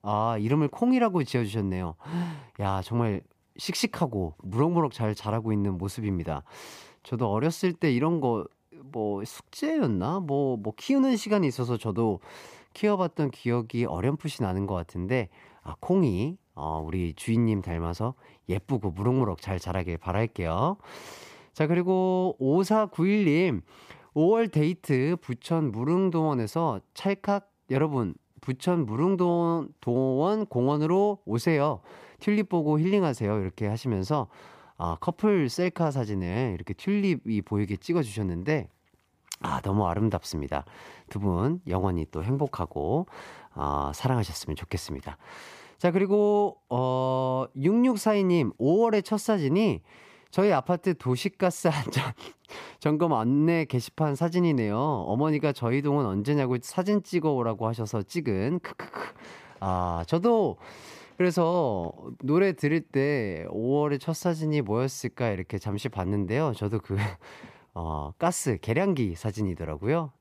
아, 이름을 콩이라고 지어 주셨네요. 야, 정말 씩씩하고 무럭무럭 잘 자라고 있는 모습입니다. 저도 어렸을 때 이런 거 뭐, 숙제였나? 뭐, 뭐, 키우는 시간이 있어서 저도 키워봤던 기억이 어렴풋이 나는 것 같은데, 아, 콩이, 어, 우리 주인님 닮아서 예쁘고 무럭무럭잘 자라길 바랄게요. 자, 그리고 5491님, 5월 데이트 부천 무릉동원에서 찰칵 여러분, 부천 무릉동원 동원 공원으로 오세요. 튤립 보고 힐링하세요. 이렇게 하시면서, 아, 커플 셀카 사진을 이렇게 튤립이 보이게 찍어주셨는데, 아, 너무 아름답습니다. 두 분, 영원히 또 행복하고, 아, 사랑하셨으면 좋겠습니다. 자, 그리고, 어, 6642님, 5월의 첫 사진이 저희 아파트 도시가스 점검 안내 게시판 사진이네요. 어머니가 저희 동은 언제냐고 사진 찍어오라고 하셔서 찍은, 크크크. 아, 저도 그래서 노래 들을 때 5월의 첫 사진이 뭐였을까 이렇게 잠시 봤는데요. 저도 그, 어, 가스 계량기 사진이더라고요.